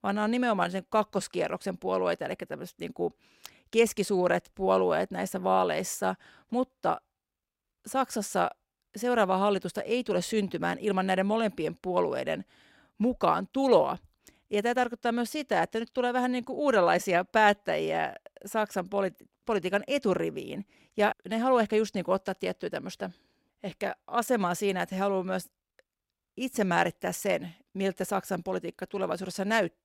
vaan nämä on nimenomaan sen kakkoskierroksen puolueet, eli keskisuuret niin keskisuuret puolueet näissä vaaleissa, mutta Saksassa seuraava hallitusta ei tule syntymään ilman näiden molempien puolueiden mukaan tuloa, ja tämä tarkoittaa myös sitä, että nyt tulee vähän niin kuin uudenlaisia päättäjiä Saksan politi- politiikan eturiviin, ja ne haluaa ehkä just niin kuin ottaa tiettyä tämmöistä, ehkä asemaa siinä, että he haluavat myös itse määrittää sen, miltä Saksan politiikka tulevaisuudessa